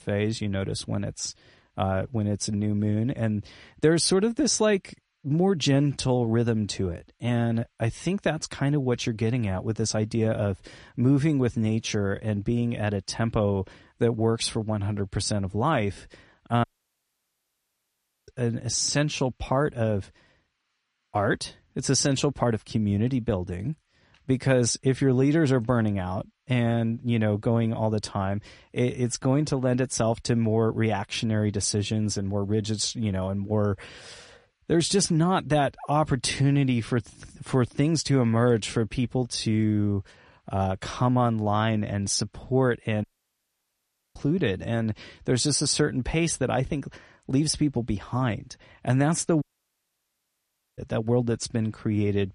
phase you notice when it's uh, when it's a new moon and there's sort of this like more gentle rhythm to it and i think that's kind of what you're getting at with this idea of moving with nature and being at a tempo that works for 100% of life an essential part of art it's essential part of community building because if your leaders are burning out and you know going all the time it, it's going to lend itself to more reactionary decisions and more rigid you know and more there's just not that opportunity for th- for things to emerge, for people to uh, come online and support and included. And there's just a certain pace that I think, leaves people behind and that's the inherited that world that's been created